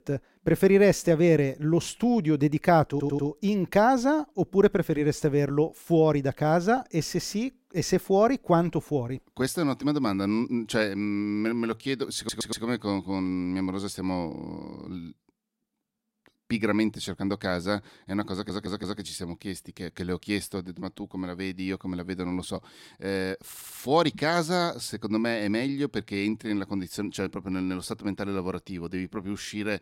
preferireste avere lo studio dedicato in casa oppure preferireste averlo fuori da casa e se sì e se fuori, quanto fuori? Questa è un'ottima domanda. Cioè, me, me lo chiedo, siccome con, con mia morosa stiamo pigramente cercando casa, è una cosa che ci siamo chiesti, che, che le ho chiesto: ma tu come la vedi, io come la vedo, non lo so. Eh, fuori casa, secondo me, è meglio perché entri nella condizione, cioè, proprio nel, nello stato mentale lavorativo, devi proprio uscire